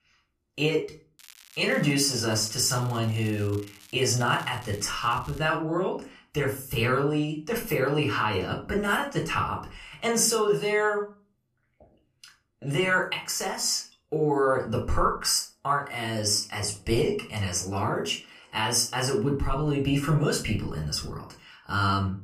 it introduces us to someone who is not at the top of that world. They're fairly they're fairly high up, but not at the top. And so their, their excess or the perks aren't as as big and as large as as it would probably be for most people in this world. Um,